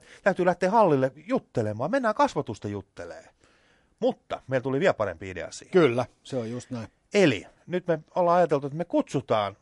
täytyy lähteä hallille juttelemaan. Mennään kasvatusta juttelemaan. Mutta meillä tuli vielä parempi idea siihen. Kyllä, se on just näin. Eli nyt me ollaan ajateltu, että me kutsutaan